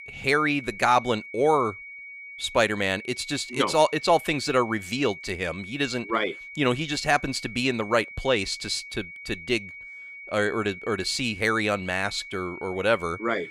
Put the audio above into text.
Harry the Goblin or Spider Man. It's just it's no. all it's all things that are revealed to him. He doesn't right. You know he just happens to be in the right place to to to dig or, or to or to see Harry unmasked or, or whatever. Right,